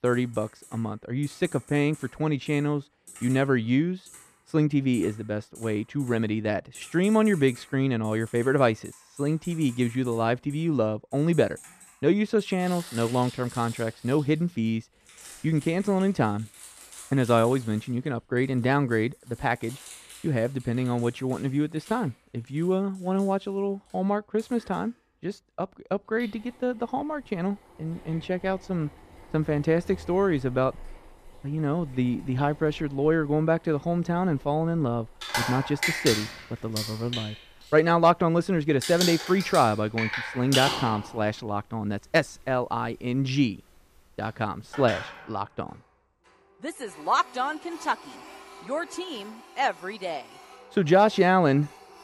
thirty bucks a month. Are you sick of paying for twenty channels you never use? Sling TV is the best way to remedy that. Stream on your big screen and all your favorite devices. Sling TV gives you the live TV you love, only better. No useless channels. No long-term contracts. No hidden fees. You can cancel anytime, and as I always mention, you can upgrade and downgrade the package you have depending on what you're wanting to view at this time. If you uh, want to watch a little Hallmark Christmas time, just up, upgrade to get the, the Hallmark channel and, and check out some some fantastic stories about. You know, the the high pressured lawyer going back to the hometown and falling in love with not just the city, but the love of her life. Right now locked on listeners get a seven day free trial by going to sling.com slash locked on. That's S-L-I-N-G dot com slash locked on. This is Locked On Kentucky. Your team every day. So Josh Allen.